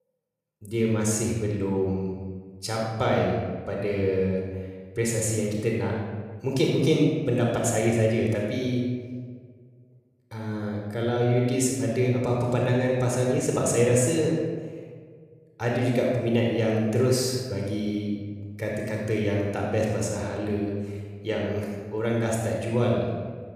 dia masih belum capai pada prestasi yang kita nak mungkin mungkin pendapat saya saja tapi uh, kalau Yudis ada apa-apa pandangan pasal ni sebab saya rasa ada juga peminat yang terus bagi Kata-kata yang tak best pasal hala Yang orang dah start jual